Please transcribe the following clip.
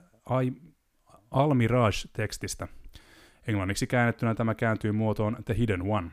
al Mirage" tekstistä Englanniksi käännettynä tämä kääntyy muotoon The Hidden One.